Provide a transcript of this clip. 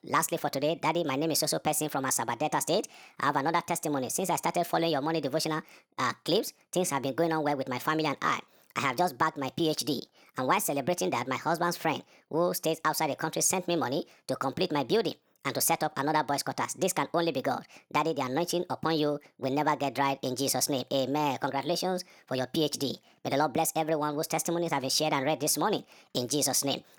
Lastly for today, Daddy, my name is Soso Persin from Asabadeta State. I have another testimony. Since I started following your money devotional uh, clips, things have been going on well with my family and I. I have just bagged my PhD, and while celebrating that, my husband's friend, who stays outside the country, sent me money to complete my building. And to set up another boy's quarters. This can only be God. Daddy, the anointing upon you will never get dried in Jesus' name. Amen. Congratulations for your PhD. May the Lord bless everyone whose testimonies have been shared and read this morning. In Jesus' name.